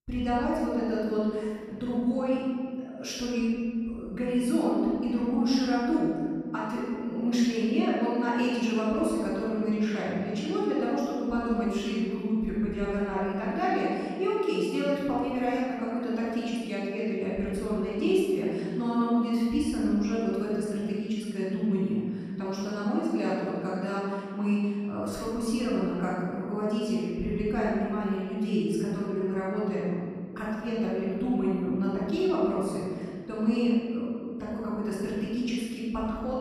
придавать вот этот вот другой что ли горизонт и другую широту от мышления вот на эти же вопросы, которые мы решаем. Для чего? Для того, чтобы подумать шире, вглубь, по диагонали и так далее, и, окей, сделать вполне вероятно какой-то тактический ответ или операционное действие, но оно будет вписано уже вот в это стратегическое думание. Потому что, на мой взгляд, вот когда мы сфокусированно, как руководители, привлекаем внимание людей, с которыми мы работаем, к ответам или к думанию на такие вопросы, что мы такой какой-то стратегический подход